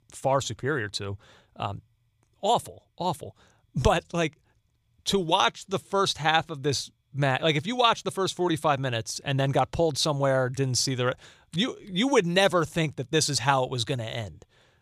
far superior to, um, awful, awful. But like to watch the first half of this. Matt, like if you watched the first 45 minutes and then got pulled somewhere didn't see the re- you you would never think that this is how it was going to end.